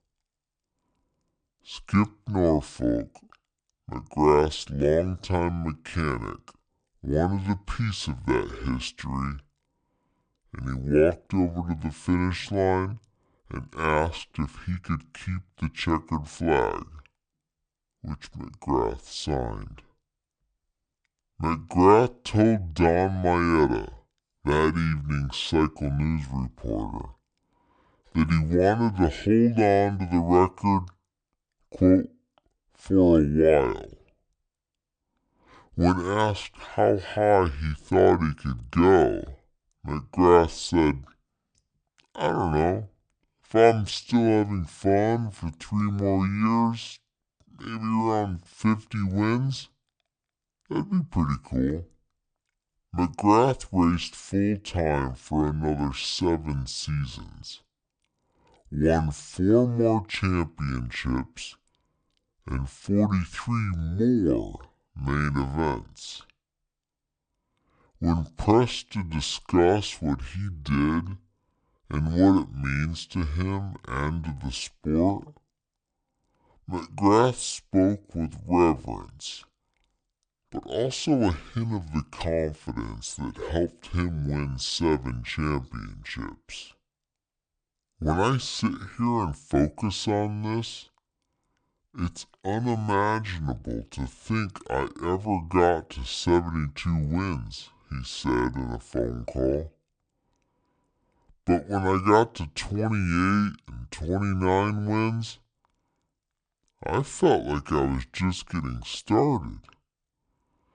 Skip Norfolk, McGrath's longtime mechanic, wanted a piece of that history, and he walked over to the finish line and asked if he could keep the checkered flag, which McGrath signed. McGrath told Don Mayeta. That evening, Cycle News reporter, that he wanted to hold on to the record, quote, for a while. When asked how high he thought he could go, McGrath said, I don't know, if I'm still having fun for three more years, maybe around 50 wins, that'd be pretty cool. McGrath raced full time for another seven seasons, won four more championships, and 43 more main events. When pressed to discuss what he did, and what it means to him and to the sport, McGrath spoke with reverence, but also a hint of the confidence that helped him win seven championships. When I sit here and focus on this, it's unimaginable to think I ever got to 72 wins, he said in a phone call. But when I got to 28 and 29 wins, I felt like I was just getting started.